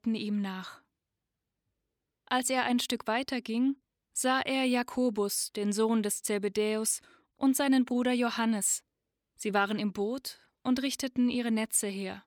ihm nach. Als er ein Stück weiter ging, sah er Jakobus, den Sohn des Zebedäus, und seinen Bruder Johannes, Sie waren im Boot und richteten ihre Netze her.